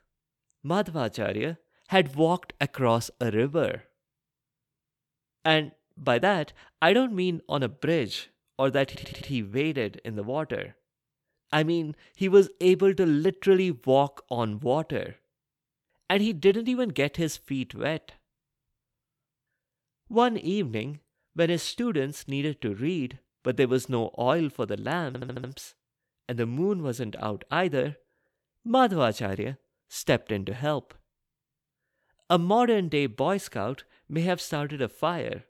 Madhvacharya had walked across a river. And by that, I don't mean on a bridge or that he waded in the water. I mean he was able to literally walk on water. And he didn't even get his feet wet. One evening, when his students needed to read, but there was no oil for the lamps and the moon wasn't out either, Madhvacharya stepped in to help. A modern day boy scout may have started a fire